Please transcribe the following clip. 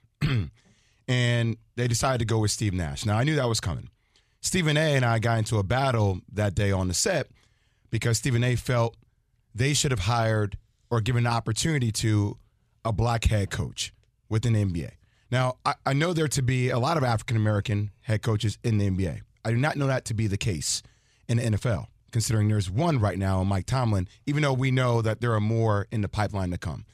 and they decided to go with Steve Nash. Now, I knew that was coming. Stephen A and I got into a battle that day on the set because Stephen A felt they should have hired or given an opportunity to a black head coach within the NBA. Now, I, I know there to be a lot of African American head coaches in the NBA. I do not know that to be the case in the NFL. Considering there's one right now, Mike Tomlin, even though we know that there are more in the pipeline to come,